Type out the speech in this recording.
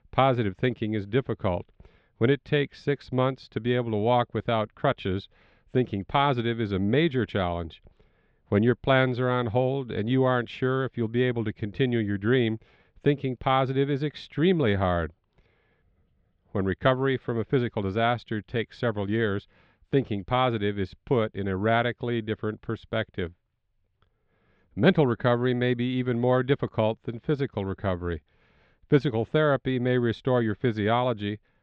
positive thinking is difficult. When it takes six months to be able to walk without crutches, thinking positive is a major challenge. When your plans are on hold and you aren't sure if you'll be able to continue your dream, thinking positive is extremely hard. When recovery from a physical disaster takes several years, thinking positive is put in a radically different perspective. Mental recovery may be even more difficult than physical recovery. Physical therapy may restore your physiology,